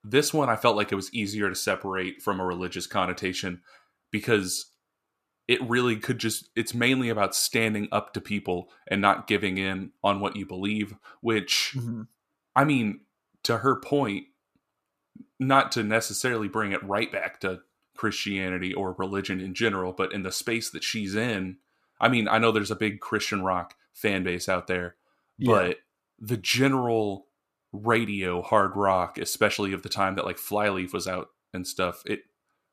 this one i felt like it was easier to separate from a religious connotation because it really could just, it's mainly about standing up to people and not giving in on what you believe. Which, mm-hmm. I mean, to her point, not to necessarily bring it right back to Christianity or religion in general, but in the space that she's in, I mean, I know there's a big Christian rock fan base out there, yeah. but the general radio hard rock, especially of the time that like Flyleaf was out and stuff, it,